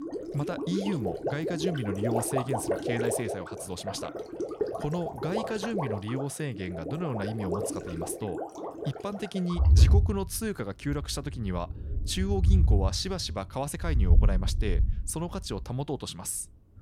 。また EU も外貨準備の利用を制限する経済制裁を発動しました。この外貨準備の利用制限がどのような意味を持つかと言いますと一般的に自国の通貨が急落した時には中央銀行はしばしば為替介入を行いまして、その価値を保とうとします